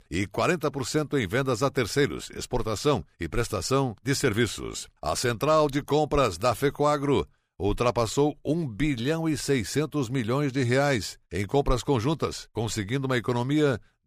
e 40% em vendas a terceiros, exportação e prestação de serviços. A central de compras da FECOAGRO ultrapassou 1 um bilhão e 600 milhões de reais em compras conjuntas, conseguindo uma economia.